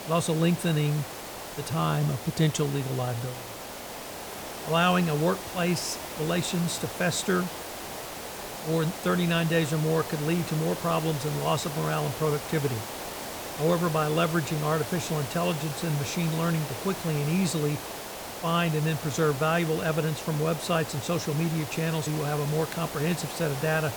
but also lengthening the time of potential legal liability allowing a workplace relations to fester for 39 days or more could lead to more problems and loss of morale and productivity however by leveraging artificial intelligence and machine learning to quickly and easily find and then preserve valuable evidence from websites and social media channels you will have a more comprehensive set of data